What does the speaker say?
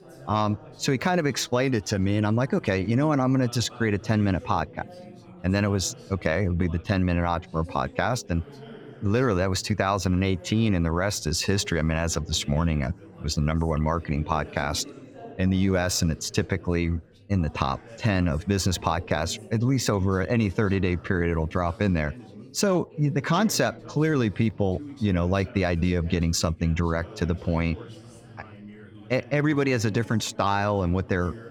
um, so he kind of explained it to me and i'm like okay you know what i'm going to just create a 10 minute podcast and then it was okay it would be the 10 minute entrepreneur podcast and literally that was 2018 and the rest is history i mean as of this morning it was the number one marketing podcast in the us and it's typically in the top 10 of business podcasts at least over any 30 day period it'll drop in there so the concept clearly people, you know, like the idea of getting something direct to the point, everybody has a different style and what they're,